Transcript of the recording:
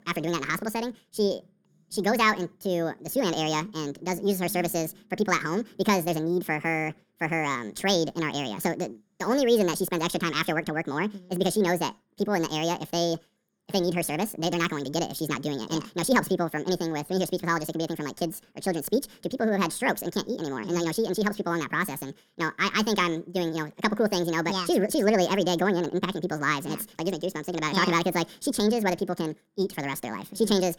after doing that in a hospital setting she she goes out and to the Siouxland area and does uses her services for people at home because there's a need for her for her um, trade in our area. So the the only reason that she spends extra time after work to work more mm-hmm. is because she knows that people in the area, if they if they need her service, they are not going to get it if she's not doing it. Yeah. And you know, she helps people from anything with when you hear speech pathologists, it can be anything from like kids or children's speech to people who have had strokes and can't eat anymore, mm-hmm. and you know she and she helps people along that process. And you know, I, I think I'm doing you know a couple of cool things, you know. But yeah. she's she's literally every day going in and impacting people's lives, and yeah. it's like gives me goosebumps thinking about it, yeah. talking about it. Because it's like she changes whether people can eat for the rest of their life. She changes